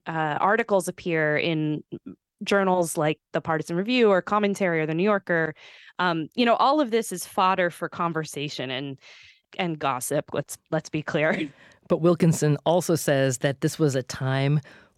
articles appear in journals like the Partisan Review or Commentary or the New Yorker. Um, you know, all of this is fodder for conversation and and gossip. Let's let's be clear. But Wilkinson also says that this was a time